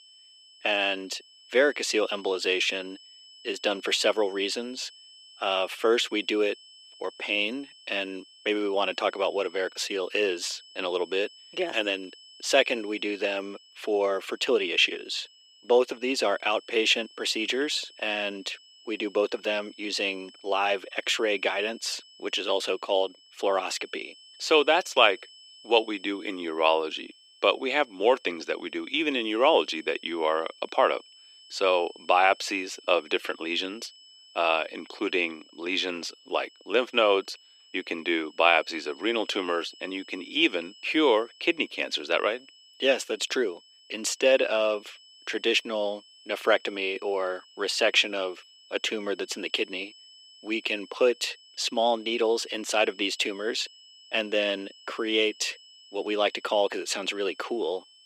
And varicocele embolization is done for several reasons. Uh, first, we do it for pain. And maybe we want to talk about what a varicocele is in a little bit. Yeah. And then Second, we do them for fertility issues. Both of these are outpatient procedures, and we do both of them using live x ray guidance, which is also called fluoroscopy. So, that's like what we do in urology, but we have more things that we do, even in urology, that you are a part of. So, biopsies of different lesions, uh, including lesions like lymph nodes you can do biopsies of renal tumors and you can even cure kidney cancer, is that right? yes, that's true. instead of traditional nephrectomy or resection of a tumor that's in the kidney, we can put small needles inside of these tumors and then create what we like to call, because it sounds really cool,